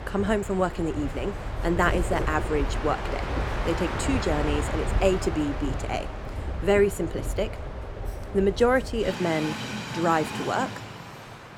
come home from work in the evening, and that is their average work day. They take two journeys and it's A to B, B to A. Very simplistic. The majority of men drive to work,